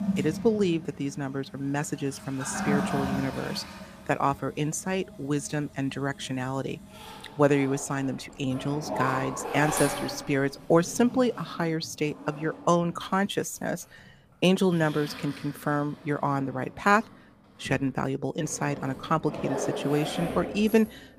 It is believed that these numbers are messages from the spiritual universe that offer insight, wisdom, and directionality. Whether you assign them to angels, guides, ancestors, spirits, or simply a higher state of your own consciousness, angel numbers can confirm you're on the right path, shed invaluable insight on a complicated situation, or even